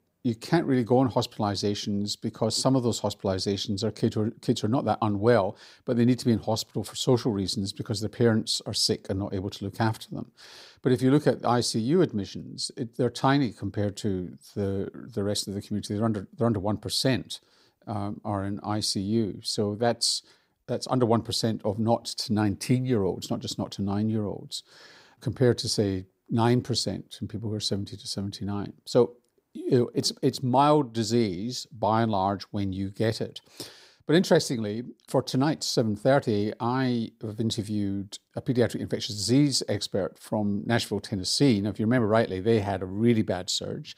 you can't really go on hospitalizations because some of those hospitalizations are kids, who are kids who are not that unwell but they need to be in hospital for social reasons because their parents are sick and not able to look after them but if you look at the icu admissions it, they're tiny compared to the the rest of the community they're under they're under 1% um, are in icu so that's that's under 1% of not to 19 year olds not just not to 9 year olds compared to say 9% in people who are 70 to 79 so you know, it's it's mild disease by and large when you get it but interestingly for tonight's 7.30 i have interviewed a pediatric infectious disease expert from nashville tennessee now if you remember rightly they had a really bad surge